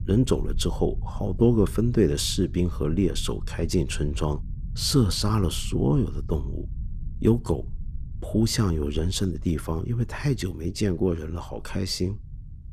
人走了之后，好多个分队的士兵和猎手开进村庄，射杀了所有的动物，有狗扑向有人生的地方，因为太久没见过人了，好开心